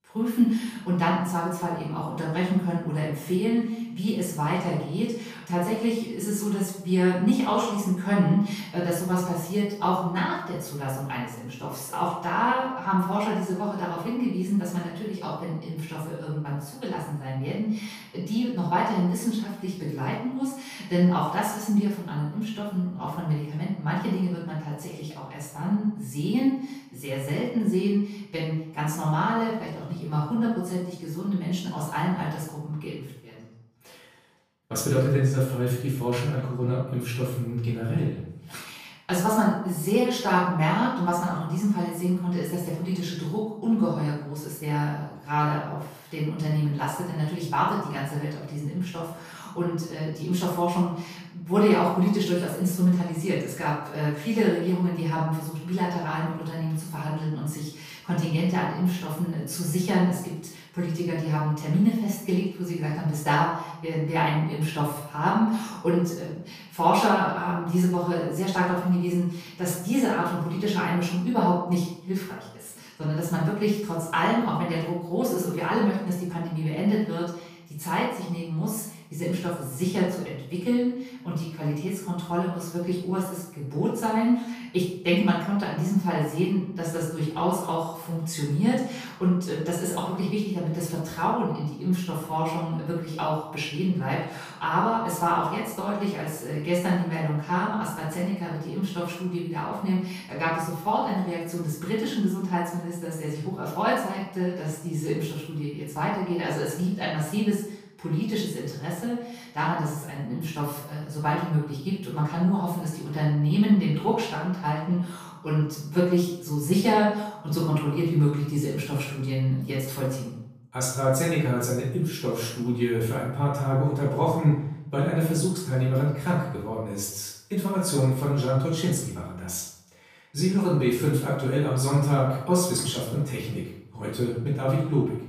prüfen und dann im Zweifelsfall eben auch unterbrechen können oder empfehlen, wie es weitergeht. Tatsächlich ist es so, dass wir nicht ausschließen können, dass sowas passiert auch nach der Zulassung eines Impfstoffs. Auch da haben Forscher diese Woche darauf hingewiesen, dass man natürlich auch, wenn Impfstoffe irgendwann zugelassen sein werden, die noch weiterhin wissenschaftlich begleiten muss. Denn auch das wissen wir von anderen Impfstoffen und auch von Medikamenten. Manche Dinge wird man tatsächlich auch erst dann sehen, sehr selten sehen, wenn ganz normale, vielleicht auch nicht immer hundertprozentig gesunde Menschen aus allen Altersgruppen geimpft werden. Was bedeutet denn dieser Fall für die Forschung an Corona-Impfstoffen generell? Also was man sehr stark merkt und was man auch in diesem Fall jetzt sehen konnte, ist, dass der politische Druck ungeheuer groß ist, der gerade auf den Unternehmen lastet. Denn natürlich wartet die ganze Welt auf diesen Impfstoff. Und äh, die Impfstoffforschung wurde ja auch politisch durchaus instrumentalisiert. Es gab äh, viele Regierungen, die haben versucht, bilateral mit Unternehmen zu verhandeln und sich Kontingente an Impfstoffen zu sichern. Es gibt Politiker, die haben Termine festgelegt, wo sie gesagt haben, bis da werden wir einen Impfstoff haben. Und äh, Forscher haben diese Woche sehr stark darauf hingewiesen, gewiesen, dass diese Art von politischer Einmischung überhaupt nicht hilfreich ist, sondern dass man wirklich trotz allem, auch wenn der Druck groß ist und wir alle möchten, dass die Pandemie beendet wird, die Zeit sich nehmen muss, diese Impfstoffe sicher zu entwickeln und die Qualitätskontrolle muss wirklich oberstes Gebot sein. Ich denke, man konnte an diesem Fall sehen, dass das durchaus auch funktioniert und das ist auch wirklich wichtig, damit das Vertrauen in die Impfstoffforschung wirklich auch bestehen bleibt, aber es war auch jetzt deutlich, als gestern die Meldung kam, AstraZeneca wird die Impfstoff Impfstoffstudie wieder aufnehmen. Da gab es sofort eine Reaktion des britischen Gesundheitsministers, der sich hocherfreut zeigte, dass diese Impfstoffstudie jetzt weitergeht. Also es gibt ein massives politisches Interesse daran, dass es einen Impfstoff so bald wie möglich gibt. Und man kann nur hoffen, dass die Unternehmen dem Druck standhalten und wirklich so sicher und so kontrolliert wie möglich diese Impfstoffstudien jetzt vollziehen. AstraZeneca hat seine Impfstoffstudie für ein paar Tage unterbrochen. Weil eine Versuchsteilnehmerin krank geworden ist. Informationen von Jan Toczynski waren das. Sie hören B5 aktuell am Sonntag aus Wissenschaft und Technik. Heute mit David Globig.